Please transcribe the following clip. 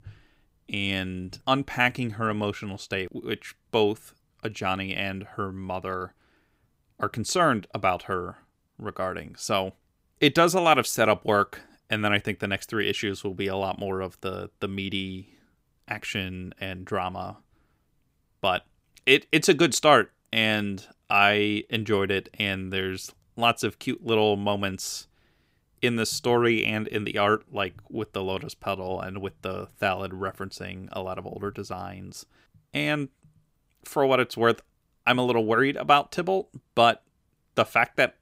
and unpacking her emotional state, which both Ajani and her mother are concerned about her regarding. So it does a lot of setup work and then i think the next three issues will be a lot more of the, the meaty action and drama but it it's a good start and i enjoyed it and there's lots of cute little moments in the story and in the art like with the lotus petal and with the thalid referencing a lot of older designs and for what it's worth i'm a little worried about tibalt but the fact that